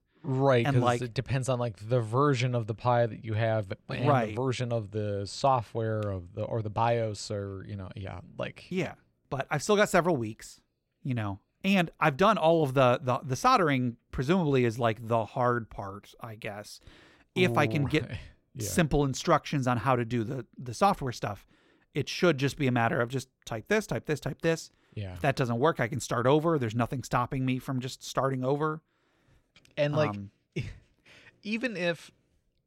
right? Because like, it depends on like the version of the Pi that you have, and right. the Version of the software of the or the BIOS or you know, yeah, like yeah. But I've still got several weeks, you know, and I've done all of the the, the soldering. Presumably, is like the hard part, I guess. If right. I can get. Yeah. Simple instructions on how to do the the software stuff. It should just be a matter of just type this, type this, type this. Yeah. If that doesn't work, I can start over. There's nothing stopping me from just starting over. And like, um, even if